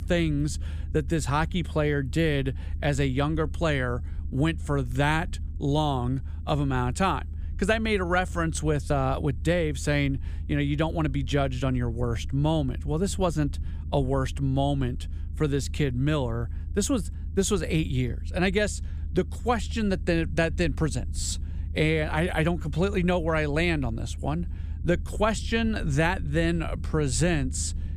things that this hockey player did as a younger player went for that long of amount of time. I made a reference with uh, with Dave saying, you know, you don't want to be judged on your worst moment. Well, this wasn't a worst moment for this kid Miller. This was this was eight years. And I guess the question that then, that then presents, and I, I don't completely know where I land on this one. The question that then presents